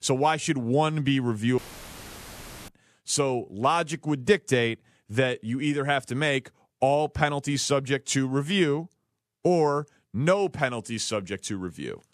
so why should one be reviewable not so logic would dictate that you either have to make all penalties subject to review or no penalties subject to review.